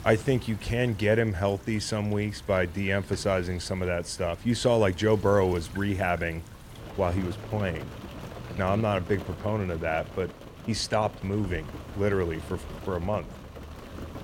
i think you can get him healthy some weeks by de-emphasizing some of that stuff you saw like joe burrow was rehabbing while he was playing now I'm not a big proponent of that, but he stopped moving literally for for a month,